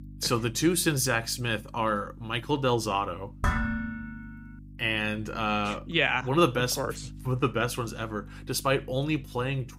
so the two since zach smith are michael Delzato. and uh yeah one of the best arts of, of the best ones ever despite only playing